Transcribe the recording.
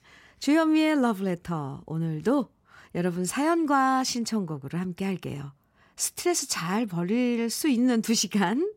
주현미의 러브레터 오늘도 여러분 사연과 신청곡으로 함께 할게요. 스트레스 잘 버릴 수 있는 두 시간,